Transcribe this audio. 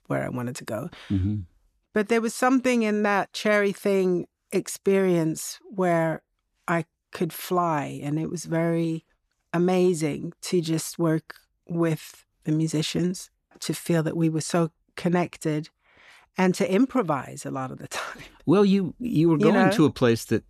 where I wanted to go. Mm-hmm. But there was something in that Cherry Thing experience where I could fly and it was very amazing to just work. With the musicians, to feel that we were so connected, and to improvise a lot of the time. Well, you you were going you know? to a place that